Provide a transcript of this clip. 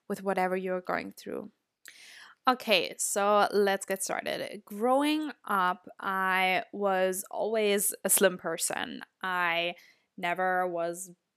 with whatever you're going through. Okay, so let's get started. Growing up, I was always a slim person. I never was